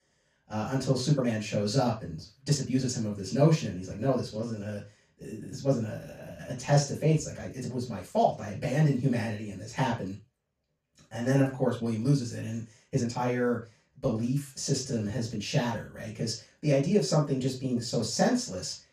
uh, until Superman shows up and disabuses him of this notion. And He's like, no, this wasn't a this wasn't a, a test of faith. It's Like, I, it was my fault. I abandoned humanity, and this happened. And then, of course, William loses it, and his entire belief system has been shattered. Right? Because the idea of something just being so senseless.